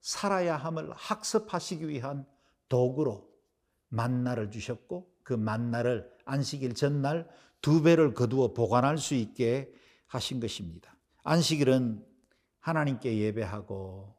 살아야 함을 학습하시기 위한 도구로 만나를 주셨고 그 만나를 안식일 전날 두 배를 거두어 보관할 수 있게 하신 것입니다. 안식일은 하나님께 예배하고